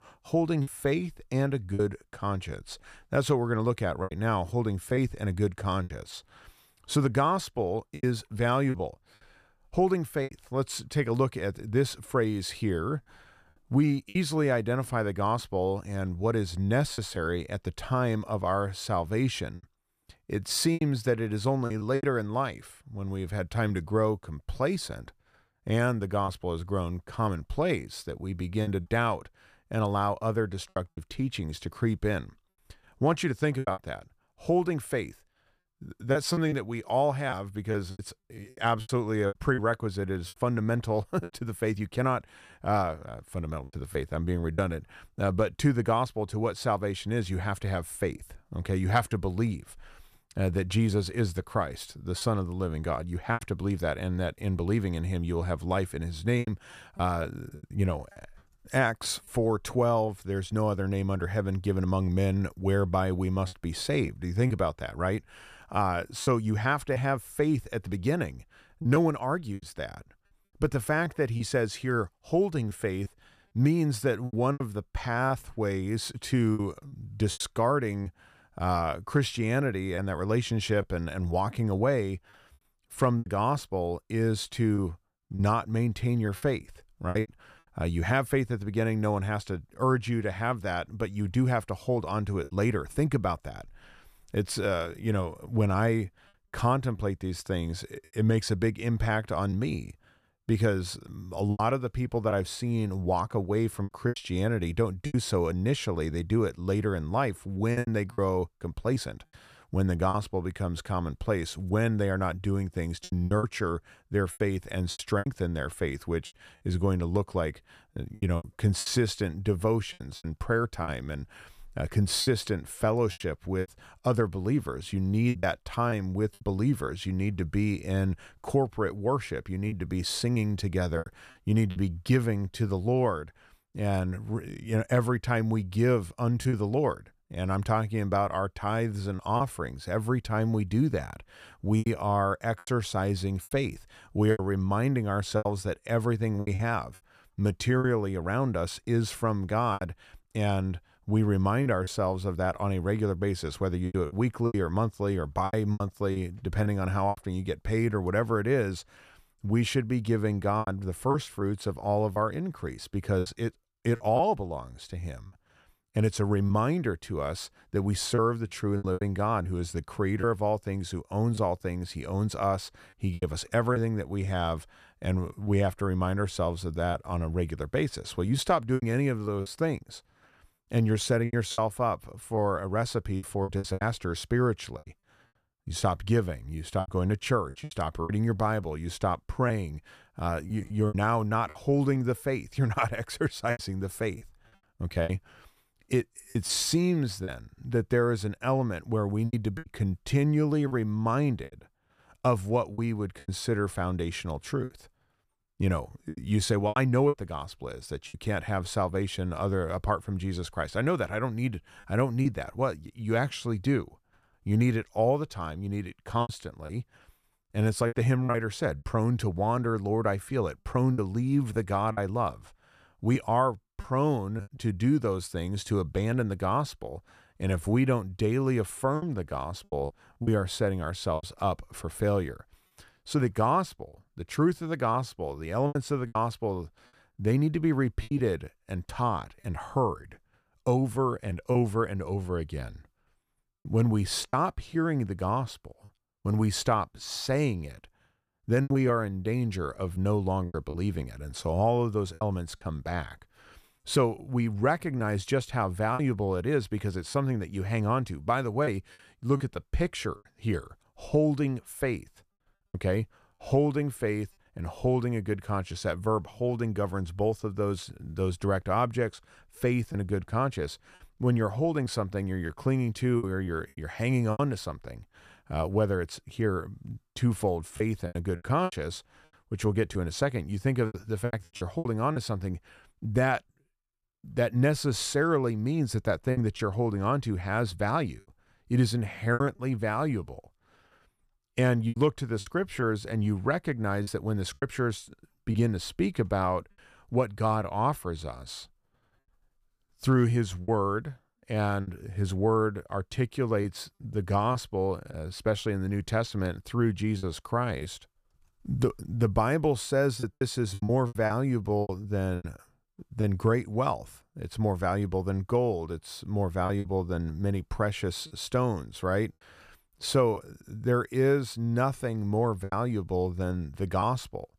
holding faith and a good conscience. That's what we're going to look at right now holding faith and a good conscience. So the gospel is valuable. Holding faith. Let's take a look at this phrase here we easily identify the gospel and what is necessary at the time of our salvation it seems that it is only later in life when we have had time to grow complacent and the gospel has grown commonplace that we begin to doubt and allow other destructive teachings to creep in I want you to think about that holding faith that's something that we all have because it's absolutely a prerequisite it is fundamental to the faith. You cannot uh, Fundamental to the faith. I'm being redundant uh, but to the gospel to what salvation is you have to have faith Okay, you have to believe uh, that Jesus is the Christ the Son of the Living God. You have to believe that and that in believing in him You'll have life in his name uh, You know acts 412. There's no other name under heaven given among men whereby we must be saved Do you think about that? Right? Uh, so, you have to have faith at the beginning. No one argues that. But the fact that he says here, holding faith means that one of the pathways to discarding uh, Christianity and that relationship and, and walking away from the gospel is to not maintain your faith, right? Uh, you have faith at the beginning. No one has to urge you to have that, but you do have to hold on to it later. Think about that. It's, uh, you know, when I contemplate these things, it makes a big impact on me because a lot of the people that I've seen walk away from Christianity don't do so initially. They do it later in life when they grow complacent, when the gospel becomes commonplace, when they are not doing things to nurture their faith and strengthen their faith, which is going to look like, you know, consistent devotions and prayer time and. A consistent fellowship with other believers you need that time with believers you need to be in corporate worship you need to be singing together you need to be giving to the lord and you know every time we give unto the lord and i'm talking about our tithes and offerings every time we do that we are exercising faith we are reminding ourselves that everything we have materially around us is from god and we remind ourselves of that on a regular basis, whether you do it weekly or monthly or bi-monthly, depending on how often you get paid or whatever it is, we should be giving God the first fruits of all of our increase because it it all belongs to Him. And it's a reminder to us that we serve the true and living God, who is the creator of all things, who owns all things, he owns us, he gave us everything that we have. And we have to remind ourselves of that on a regular basis. Well, you stop doing any of those things. And you're setting yourself up for a recipe for disaster spiritually. You stop giving. You stop going to church. You stop reading your Bible. You stop praying. Uh, you, you're now not holding the faith. You're not exercising the faith. Okay. It it seems then that there is an element where we need to be continually reminded of what we would consider foundational truth. You know, you say, "Well, I know what the gospel is—that you can't have salvation other apart from Jesus Christ." I know that. I don't need—I don't need that. Well, y- you actually do. You need it all the time. You need it constantly, and it's like the hymn writer said: "Prone to wander, Lord, I feel it. Prone to leave the God I love." We are prone to do those things to abandon the gospel, and if we don't daily affirm the gospel, we are setting ourselves up for failure. So, the gospel, the truth of the gospel, the elements of the gospel, they need to be repeated and taught and heard over and over and over again. When we stop hearing the gospel, when we stop saying it, then we are in danger of no longer believing it. And so, all of those elements come back. So, we recognize just how valuable it is because it's something that you hang on to. By the way, look at the picture here holding faith. Okay, holding faith and holding a good conscious That verb "holding" governs both of those those direct objects: faith and a good conscience. When you're holding something, or you're, you're clinging to, or you're you're hanging on to something, uh, whether it's here twofold faith and a good conscious, which we'll get to in a second, you think of the fact that you're holding on to something. That that necessarily means that that thing that you're holding on to has value. It is inherently valuable and you look to the scriptures and you recognize that when the scriptures begin to speak about what god offers us through his word and his word articulates the gospel especially in the new testament through jesus christ the, the bible says that this is more valuable than than great wealth it's more valuable than gold it's more valuable than many precious stones right so there is nothing more valuable than the gospel.